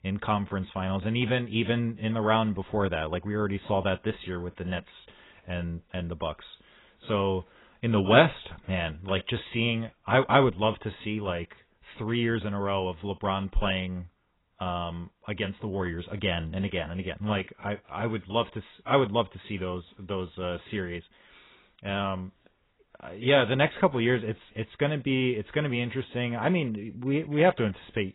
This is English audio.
in conference finals and even even in the round before that. Like we already saw that this year with the Nets and and the Bucks. So, in the West, man, like just seeing I I would love to see like Three years in a row of LeBron playing um, against the Warriors again and again and again. Like I, I would love to, I would love to see those those uh, series. Um, yeah, the next couple of years, it's it's gonna be it's gonna be interesting. I mean, we we have to